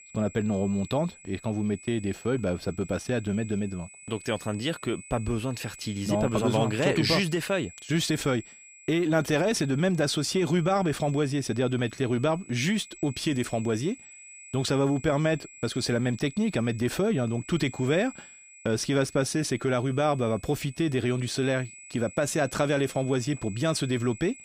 ce qu'on appelle non remontantes. Et quand vous mettez des feuilles, bah, ça peut passer à 2 mètres, 2 mètres de vin, quoi. Donc tu es en train de dire que pas besoin de fertiliser, non, pas, pas besoin d'engrais, juste pas. des feuilles. Juste des feuilles. Et l'intérêt, c'est de même d'associer rhubarbe et framboisier, c'est-à-dire de mettre les rhubarbes juste au pied des framboisiers. Donc ça va vous permettre, parce que c'est la même technique, à mettre des feuilles. Hein, donc tout est couvert. Euh, ce qui va se passer, c'est que la rhubarbe bah, va profiter des rayons du soleil qui va passer à travers les framboisiers pour bien se développer.